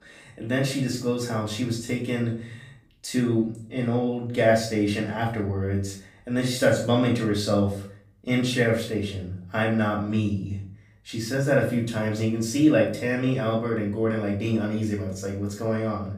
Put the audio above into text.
and then she discloses how she was taken to an old gas station afterwards and then she starts mumbling to herself in sheriff station i'm not me she says that a few times and you can see like Tammy, Albert and Gordon like being uneasy about it. it's like what's going on.